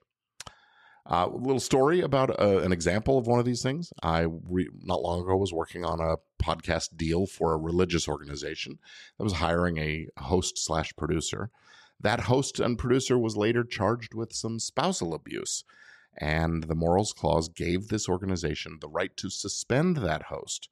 A uh, little story about uh, an example of one of these things. I, re- not long ago, was working on a podcast deal for a religious organization that was hiring a host slash producer. That host and producer was later charged with some spousal abuse. And the Morals Clause gave this organization the right to suspend that host,